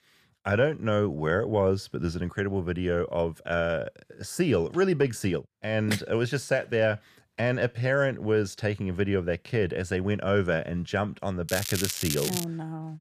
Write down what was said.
I don't know where it was, but there's an incredible video of a seal, a really big seal. And it was just sat there, and a parent was taking a video of their kid as they went over and jumped on the back of the seal. Oh,